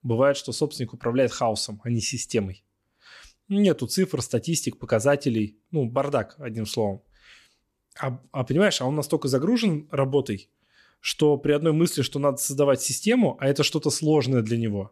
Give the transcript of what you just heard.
Бывает, что собственник управляет хаосом, а не системой. Нету цифр, статистик, показателей. Ну, бардак, одним словом. А, а понимаешь, а он настолько загружен работой, что при одной мысли, что надо создавать систему, а это что-то сложное для него,